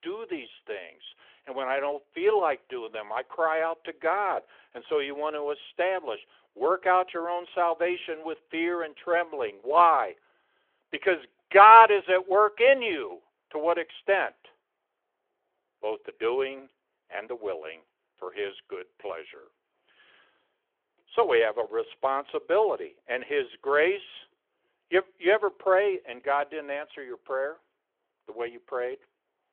do these things and when I don't feel like doing them I cry out to God and so you want to establish work out your own salvation with fear and trembling why because God is at work in you to what extent both the doing and the willing for his good pleasure so we have a responsibility and his grace you ever pray and god didn't answer your prayer the way you prayed